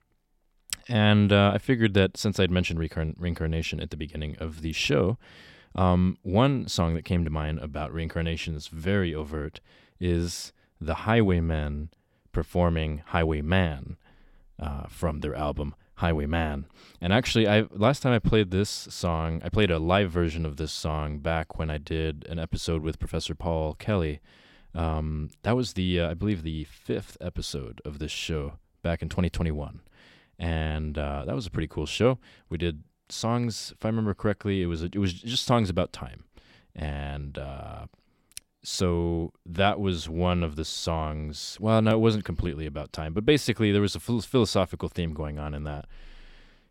and uh, I figured that since I'd mentioned recur- reincarnation at the beginning of the show, um, one song that came to mind about reincarnation is very overt is the highwaymen performing highwayman uh, from their album highwayman and actually i last time i played this song i played a live version of this song back when i did an episode with professor paul kelly um, that was the uh, i believe the fifth episode of this show back in 2021 and uh, that was a pretty cool show we did songs if i remember correctly it was a, it was just songs about time and uh so that was one of the songs. well, no it wasn't completely about time, but basically there was a philosophical theme going on in that